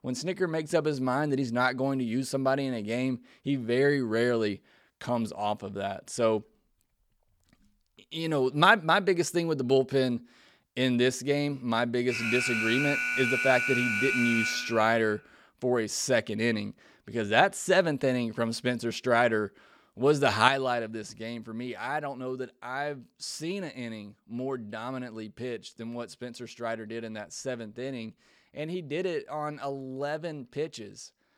when Snicker makes up his mind that he's not going to use somebody in a game, he very rarely comes off of that. So, you know, my, my biggest thing with the bullpen in this game, my biggest disagreement is the fact that he didn't use Strider for a second inning because that seventh inning from Spencer Strider was the highlight of this game for me i don't know that i've seen an inning more dominantly pitched than what spencer strider did in that seventh inning and he did it on 11 pitches